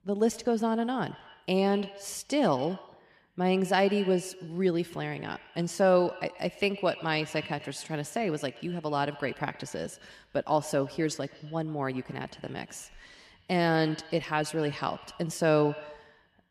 the list goes on and on. And still, my anxiety was really flaring up. And so, I, I think what my psychiatrist was trying to say was, like, you have a lot of great practices, but also, here's like one more you can add to the mix. And it has really helped. And so,